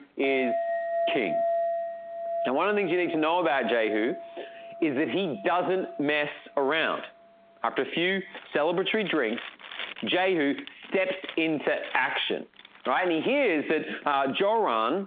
is king. Now, one of the things you need to know about Jehu is that he doesn't mess around. After a few celebratory drinks, Jehu steps into action, right? And he hears that uh, Joran,